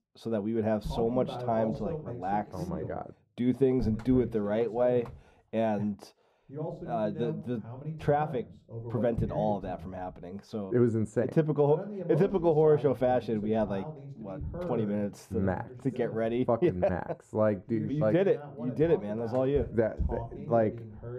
so that we would have so much time to like relax. Oh my god, do things and do it the right way, and uh the the traffic prevented all of that from happening. So it was insane. A typical in typical horror show fashion, we had like. What twenty minutes to, max to get ready? Fucking max, yeah. like, dude, you like, did it, you did it, man. That was all you. That, that you like,